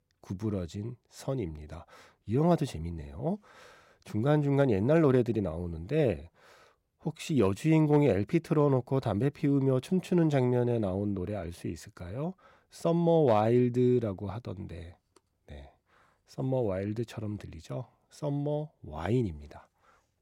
구부러진 선입니다 이 영화도 재밌네요 중간중간 옛날 노래들이 나오는데 혹시 여주인공이 LP 틀어놓고 담배 피우며 춤추는 장면에 나온 노래 알수 있을까요 썸머 와일드라고 하던데 썸머 와일드처럼 들리죠? 썸머 와인입니다.